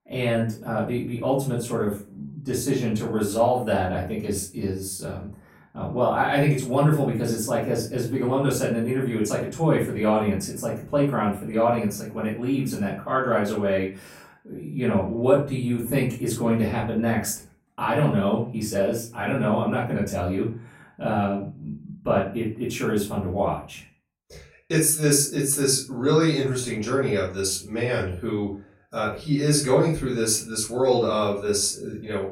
And uh, the the ultimate sort of decision to resolve that, I think, is is. Um, uh, well, I, I think it's wonderful because it's like, as as Vigalondo said in an interview, it's like a toy for the audience. It's like the playground for the audience. Like when it leaves and that car drives away, you know, what do you think is going to happen next? I don't know, he says. I don't know. I'm not going to tell you, uh, but it it sure is fun to watch. It's this it's this really interesting journey of this man who. Uh, he is going through this this world of this, you know,